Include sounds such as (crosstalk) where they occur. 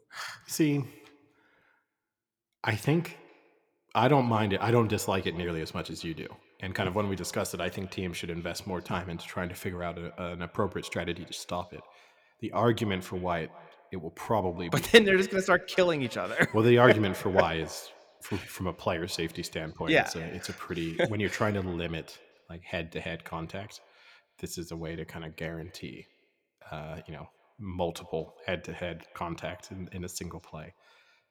See, I think I don't mind it. I don't dislike it nearly as much as you do. And kind of when we discussed it, I think teams should invest more time into trying to figure out a, an appropriate strategy to stop it. The argument for why it, it will probably, be- but then they're just going to start killing each other. (laughs) well, the argument for why is for, from a player safety standpoint. Yeah. It's, a, it's a pretty when you're trying to limit. Like head-to-head contact, this is a way to kind of guarantee, uh, you know, multiple head-to-head contact in, in a single play.